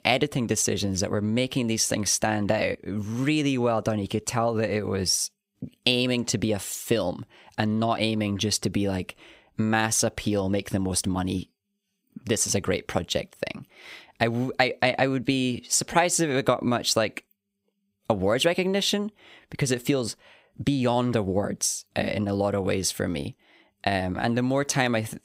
editing decisions that were making these things stand out really well done. You could tell that it was aiming to be a film and not aiming just to be like, Mass appeal, make the most money. This is a great project thing. I, w- I, I would be surprised if it got much like awards recognition because it feels beyond awards uh, in a lot of ways for me. Um, and the more time I th-